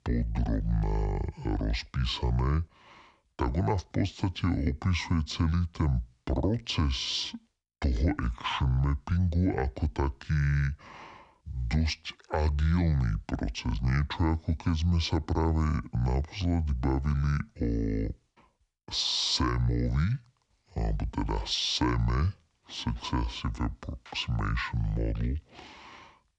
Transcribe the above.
rozpísané, tak ona v podstate opisuje celý ten proces toho action mappingu ako taký dosť agilný proces. Niečo ako keď sme sa práve naposledy bavili o SEMovi, alebo teda SEME, Successive Approximation Model,